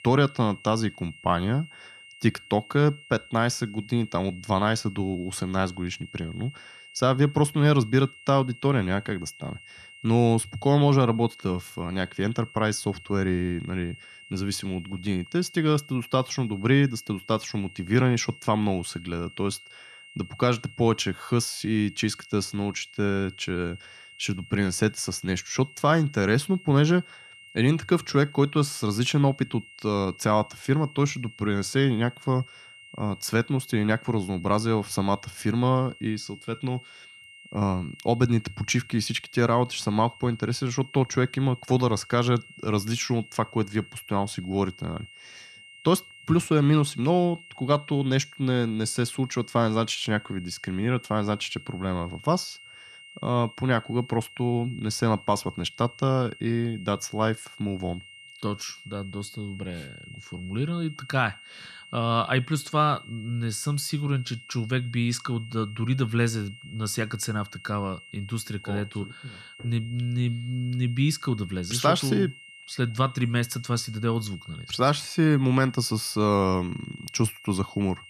на тази компания TikTok е 15 години, там от 12 до 18 годишни примерно. Сега вие просто не разбирате тази аудитория, няма как да стане. Но спокойно може да работите в някакви enterprise софтуери, нали, независимо от годините, стига да сте достатъчно добри, да сте достатъчно мотивирани, защото това много се гледа. Тоест да покажете повече хъс и че искате да се научите, че ще допринесете с нещо. Защото това е интересно, понеже един такъв човек, който е с различен опит от цялата фирма, той ще допринесе и някаква цветност или някакво разнообразие в самата фирма и съответно обедните почивки и всички тия работи ще са малко по-интересни, защото този човек има какво да разкаже различно от това, което вие постоянно си говорите. Нали? Тоест, плюсове, минуси. Много, когато нещо не, не се случва, това не значи, че някой ви дискриминира, това не значи, че проблема е във вас. понякога просто не се напасват нещата и that's life, move on. Точно, да, доста добре го формулира и така е. А и плюс това, не съм сигурен, че човек би искал да, дори да влезе на всяка цена в такава индустрия, О, където не, не, не би искал да влезе. защото си. След 2-3 месеца това си даде отзвук, нали? Чувстваш си момента с а, чувството за хумор.